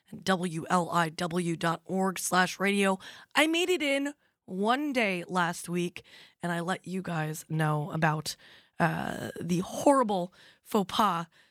at wliw.org/radio. I made it in one day last week and I let you guys know about uh, the horrible faux pas